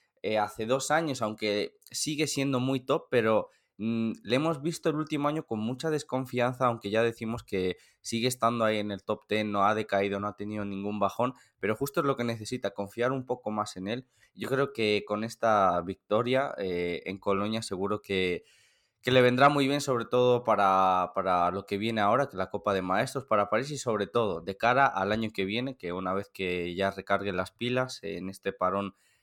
eh, hace dos años, aunque sigue siendo muy top, pero... Le hemos visto el último año con mucha desconfianza, aunque ya decimos que sigue estando ahí en el top 10, no ha decaído, no ha tenido ningún bajón, pero justo es lo que necesita, confiar un poco más en él. Yo creo que con esta victoria eh, en Colonia seguro que, que le vendrá muy bien, sobre todo para, para lo que viene ahora, que la Copa de Maestros para París y sobre todo de cara al año que viene, que una vez que ya recargue las pilas eh, en este parón...